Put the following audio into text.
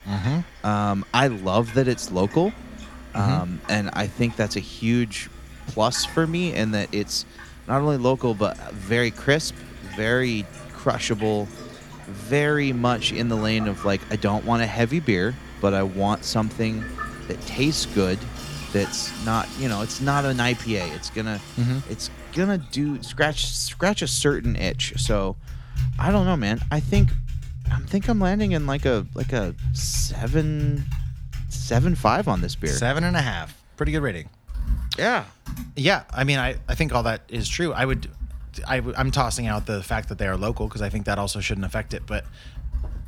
Mm-hmm. Um, I love that it's local. Um, mm-hmm. And I think that's a huge plus for me, and that it's not only local, but very crisp, very crushable, very much in the lane of like, I don't want a heavy beer, but I want something. That tastes good. That's not you know. It's not an IPA. It's gonna, mm-hmm. it's gonna do scratch scratch a certain itch. So, I don't know, man. I think, I think I'm landing in like a like a seven, seven five on this beer. Seven and a half. Pretty good rating. Yeah. Yeah. I mean, I I think all that is true. I would, I I'm tossing out the fact that they are local because I think that also shouldn't affect it. But,